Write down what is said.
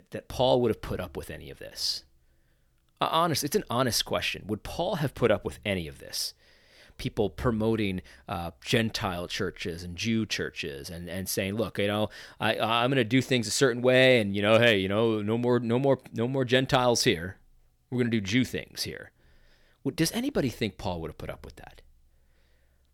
that Paul would have put up with any of this? Uh, honest, it's an honest question. Would Paul have put up with any of this? People promoting uh, Gentile churches and Jew churches and, and saying, look, you know, I, I'm going to do things a certain way. And, you know, hey, you know, no more, no more, no more Gentiles here. We're going to do Jew things here. Does anybody think Paul would have put up with that?